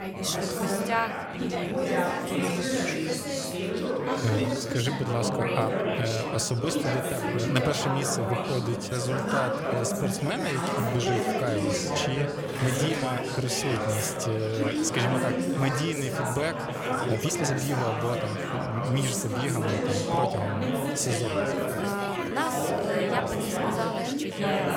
швидкостях і кілометражу. Скажи, будь ласка, а особисто для тебе на перше місце виходить результат спортсмена, який біжить в Кайлас, чи медійна присутність, скажімо так, медійний фідбек після забігу або там, між забігами там, протягом сезону? В нас я би не сказала, що є